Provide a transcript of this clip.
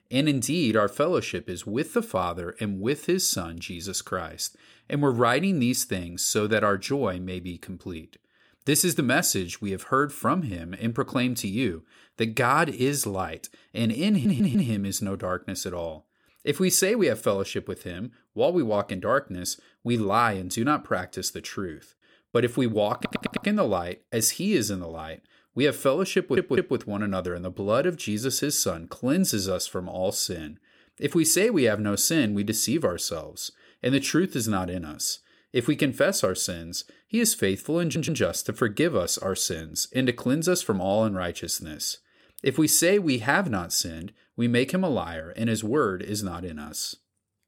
And indeed, our fellowship is with the Father and with his Son, Jesus Christ. And we're writing these things so that our joy may be complete. This is the message we have heard from him and proclaim to you that God is light, and in him is no darkness at all. If we say we have fellowship with him while we walk in darkness, we lie and do not practice the truth but if we walk in the light as he is in the light we have fellowship with one another and the blood of jesus his son cleanses us from all sin if we say we have no sin we deceive ourselves and the truth is not in us if we confess our sins he is faithful and just to forgive us our sins and to cleanse us from all unrighteousness if we say we have not sinned we make him a liar and his word is not in us.